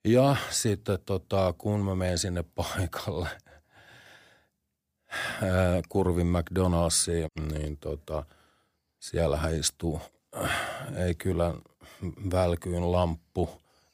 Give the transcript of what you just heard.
Ja sitten tota, kun mä menin sinne paikalle, kurvin McDonald'siin, niin tota, siellä istuu. Äh, ei kyllä välkyyn lamppu,